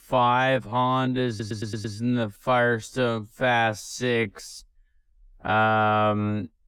Five Hondas in the Firestone Fast Six. Um